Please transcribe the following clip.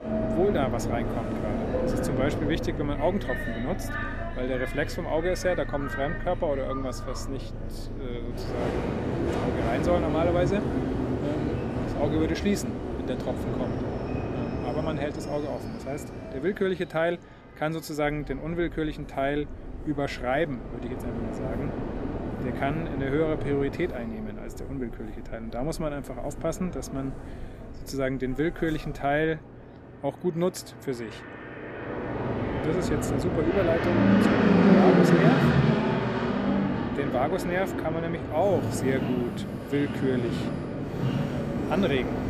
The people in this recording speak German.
Obwohl da was reinkommt gerade. Das ist zum Beispiel wichtig, wenn man Augentropfen benutzt, weil der Reflex vom Auge ist ja, da kommt ein Fremdkörper oder irgendwas, was nicht sozusagen ins Auge rein soll normalerweise. Und das Auge würde schließen, wenn der Tropfen kommt. Aber man hält das Auge offen. Das heißt, der willkürliche Teil kann sozusagen den unwillkürlichen Teil überschreiben, würde ich jetzt einfach mal sagen. Der kann eine höhere Priorität einnehmen als der unwillkürliche Teil. Und da muss man einfach aufpassen, dass man sozusagen den willkürlichen Teil auch gut nutzt für sich. Und das ist jetzt eine super Überleitung zum Vagusnerv. Ähm, den Vagusnerv kann man nämlich auch sehr gut willkürlich ähm, anregen,